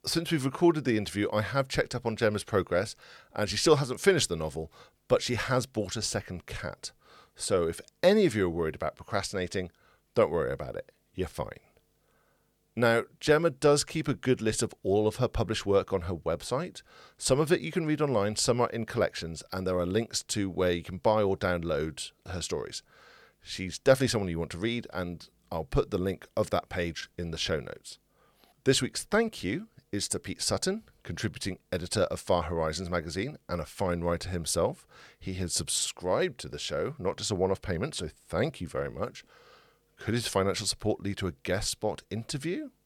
Since we've recorded the interview, I have checked up on Gemma's progress, and she still hasn't finished the novel, but she has bought a second cat. So if any of you are worried about procrastinating, don't worry about it. You're fine. Now, Gemma does keep a good list of all of her published work on her website. Some of it you can read online, some are in collections, and there are links to where you can buy or download her stories. She's definitely someone you want to read, and I'll put the link of that page in the show notes. This week's thank you is to Pete Sutton, contributing editor of Far Horizons magazine and a fine writer himself. He has subscribed to the show, not just a one off payment, so thank you very much. Could his financial support lead to a guest spot interview?